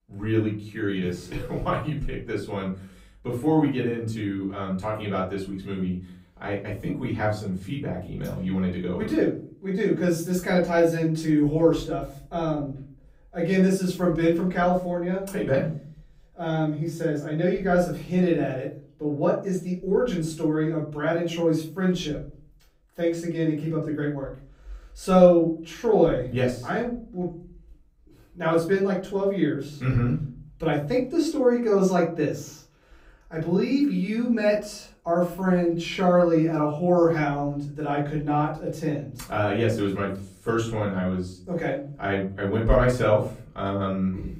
really curious why you picked this one before we get into um, talking about this week's movie I, I think we have some feedback email you wanted to go over. we do we do because this kind of ties into horror stuff um, again this is from ben from california hey ben um, he says i know you guys have hinted at it but what is the origin story of brad and troy's friendship thanks again and keep up the great work so troy yes i will now it's been like 12 years mm-hmm. but i think the story goes like this i believe you met our friend Charlie at a horror hound that I could not attend. Uh, yes, it was my first one. I was okay. I, I went by myself. Um,